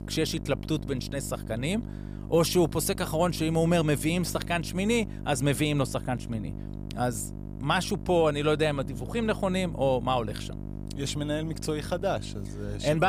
כשיש התלבטות בין שני שחקנים, או שהוא פוסק אחרון שאם הוא אומר, מביאים שחקן שמיני, אז מביאים לו שחקן שמיני. אז משהו פה, אני לא יודע אם הדיווחים נכונים, או מה הולך שם. יש מנהל מקצועי חדש, אז... אין